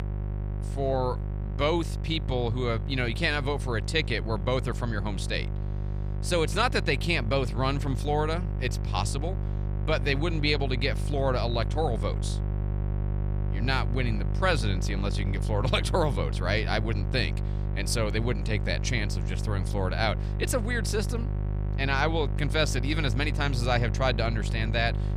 For both people who have, you know, you cannot vote for a ticket where both are from your home state. So it's not that they can't both run from Florida. It's possible, but they wouldn't be able to get Florida electoral votes. You're not winning the presidency unless you can get Florida electoral votes, right? I wouldn't think. And so they wouldn't take that chance of just throwing Florida out. It's a weird system. And I will confess that even as many times as I have tried to understand that